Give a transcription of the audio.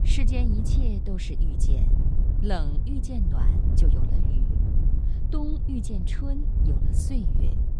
世间一切都是遇见，冷遇见暖，就有了雨；冬遇见春，有了岁月